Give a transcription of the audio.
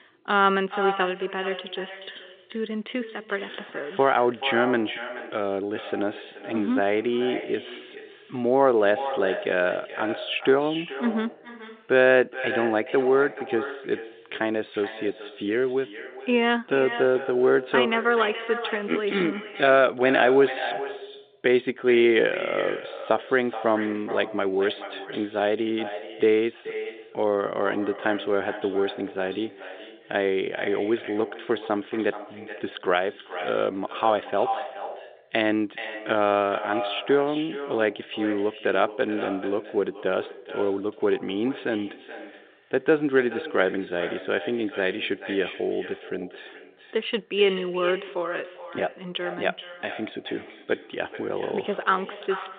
um, and so we thought it'd be better to just do it in two separate episodes for our german uh, listeners mm-hmm. anxiety is more or less like a angststörung mm-hmm. but i don't like the word because it kind of associates fear with yeah, the the, the words. So, I never liked the translation. uh, when I was basically uh, suffering from like my worst anxiety days, or, or in the times where I had the worst anxiety, I I always looked for something that described um, how I felt. And uh, Angststörung, like if you look that up and, and look what it does or look what it means and. That doesn't really describe anxiety. So I think anxiety should be a whole different. There should be a new word for it yeah. in German. Yeah, I think so too. But yeah, we're a little... Because angst is